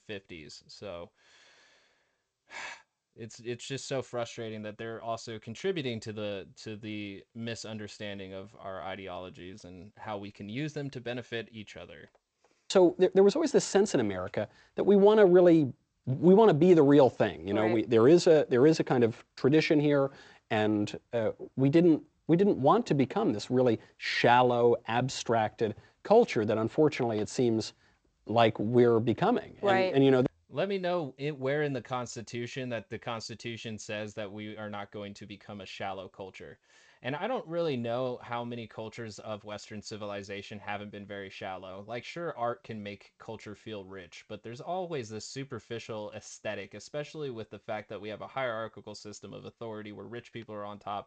1950s. So it's it's just so frustrating that they're also contributing to the to the misunderstanding of our ideologies and how we can use them to benefit each other. So there, there was always this sense in America that we want to really, we want to be the real thing, you know. Right. We, there is a there is a kind of tradition here, and uh, we didn't we didn't want to become this really shallow, abstracted culture. That unfortunately it seems like we're becoming. Right. And, and, you know, let me know it, where in the Constitution that the Constitution says that we are not going to become a shallow culture. And I don't really know how many cultures of Western civilization haven't been very shallow. Like, sure, art can make culture feel rich, but there's always this superficial aesthetic, especially with the fact that we have a hierarchical system of authority where rich people are on top